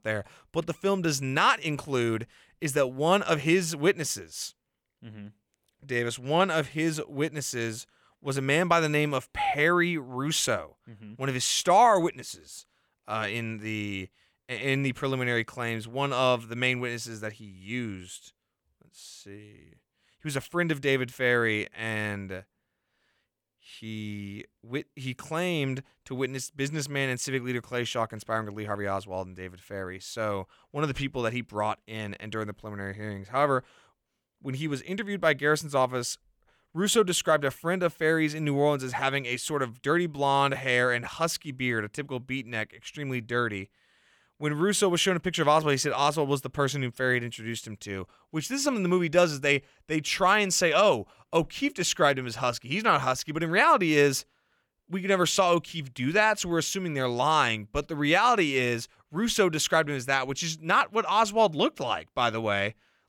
there. But what the film does not include is that one of his witnesses, mm-hmm. Davis, one of his witnesses was a man by the name of Perry Russo. Mm-hmm. One of his star witnesses, uh, in the in the preliminary claims. One of the main witnesses that he used. Let's see. He was a friend of David Ferry and he, he claimed to witness businessman and civic leader clay shaw conspiring with harvey oswald and david ferry so one of the people that he brought in and during the preliminary hearings however when he was interviewed by garrison's office russo described a friend of ferry's in new orleans as having a sort of dirty blonde hair and husky beard a typical beat neck, extremely dirty when russo was shown a picture of oswald, he said oswald was the person who ferry had introduced him to. which this is something the movie does, is they, they try and say, oh, o'keefe described him as husky, he's not a husky. but in reality, is we never saw o'keefe do that, so we're assuming they're lying. but the reality is, russo described him as that, which is not what oswald looked like, by the way.